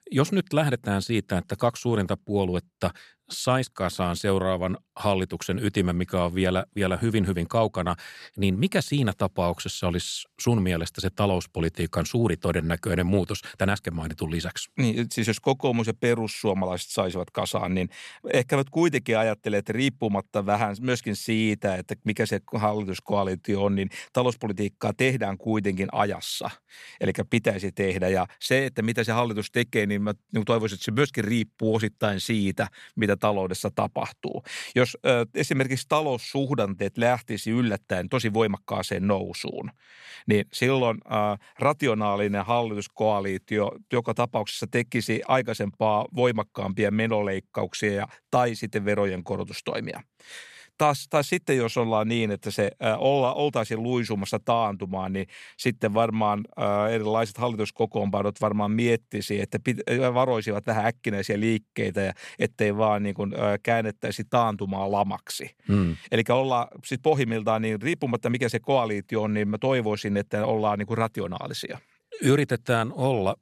jos nyt lähdetään siitä, että kaksi suurinta puoluetta, saisi kasaan seuraavan hallituksen ytimen, mikä on vielä, vielä, hyvin, hyvin kaukana, niin mikä siinä tapauksessa olisi sun mielestä se talouspolitiikan suuri todennäköinen muutos tämän äsken mainitun lisäksi? Niin, siis jos kokoomus ja perussuomalaiset saisivat kasaan, niin ehkä nyt kuitenkin ajattelet, että riippumatta vähän myöskin siitä, että mikä se hallituskoalitio on, niin talouspolitiikkaa tehdään kuitenkin ajassa, eli pitäisi tehdä, ja se, että mitä se hallitus tekee, niin mä toivoisin, että se myöskin riippuu osittain siitä, mitä taloudessa tapahtuu. Jos esimerkiksi taloussuhdanteet lähtisi yllättäen tosi voimakkaaseen nousuun, niin silloin rationaalinen hallituskoaliitio joka tapauksessa tekisi aikaisempaa voimakkaampia menoleikkauksia tai sitten verojen korotustoimia. Taas, taas sitten, jos ollaan niin, että se, ää, olla oltaisiin luisumassa taantumaan, niin sitten varmaan ää, erilaiset hallituskokoonpanot varmaan miettisi, että piti, varoisivat vähän äkkinäisiä liikkeitä, ja ettei vaan niin kun, ää, käännettäisi taantumaa lamaksi. Hmm. Eli ollaan sitten pohjimmiltaan, niin riippumatta mikä se koaliitio on, niin mä toivoisin, että ollaan niin kun rationaalisia. Yritetään olla